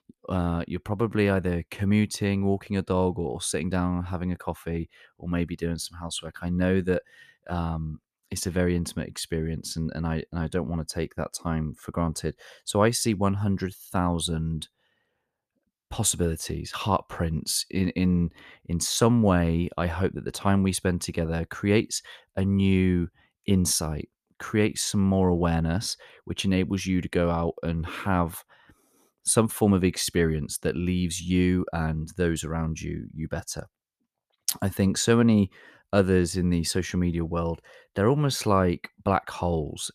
you're probably either commuting, walking a dog, or, or sitting down, having a coffee, or maybe doing some housework. I know that. Um, it's a very intimate experience and, and I and I don't want to take that time for granted. So I see one hundred thousand possibilities, heart prints in, in in some way, I hope that the time we spend together creates a new insight, creates some more awareness, which enables you to go out and have some form of experience that leaves you and those around you you better. I think so many Others in the social media world—they're almost like black holes.